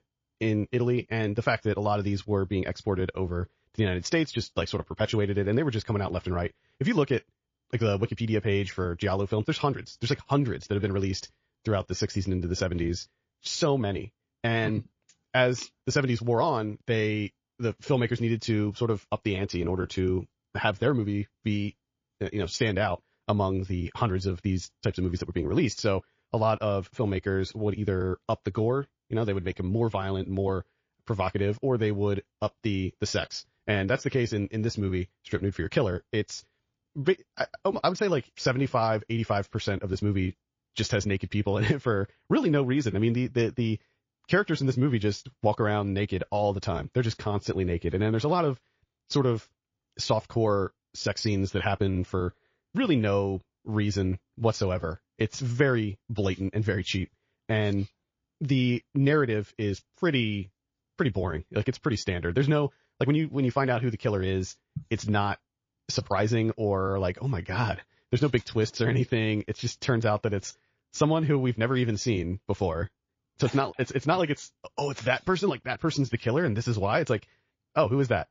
in Italy and the fact that a lot of these were being exported over to the United States just like sort of perpetuated it and they were just coming out left and right. If you look at like the wikipedia page for giallo films there's hundreds there's like hundreds that have been released throughout the 60s and into the 70s so many and as the 70s wore on they the filmmakers needed to sort of up the ante in order to have their movie be you know stand out among the hundreds of these types of movies that were being released so a lot of filmmakers would either up the gore, you know, they would make them more violent, more provocative, or they would up the, the sex. And that's the case in, in this movie strip nude for your killer. It's I would say like 75, 85% of this movie just has naked people. And for really no reason, I mean, the, the, the, Characters in this movie just walk around naked all the time. They're just constantly naked. And then there's a lot of sort of softcore sex scenes that happen for really no reason whatsoever. It's very blatant and very cheap. And the narrative is pretty, pretty boring. Like it's pretty standard. There's no like when you when you find out who the killer is it's not surprising or like oh my god there's no big twists or anything it just turns out that it's someone who we've never even seen before so it's not it's it's not like it's oh it's that person like that person's the killer and this is why it's like oh who is that